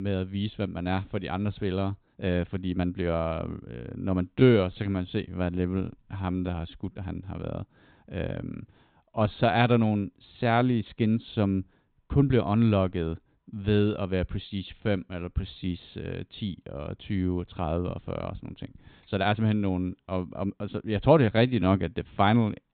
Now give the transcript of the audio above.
med at vise, hvem man er for de andre spillere, uh, fordi man bliver, uh, når man dør, så kan man se, hvad level ham, der har skudt, der han har været. Um, og så er der nogle særlige skins, som kun bliver unlocket ved at være præcis 5 eller præcis 10 og 20 og 30 og 40 og sådan nogle ting. Så der er simpelthen nogle... Og, og, altså, jeg tror det er rigtigt nok, at det final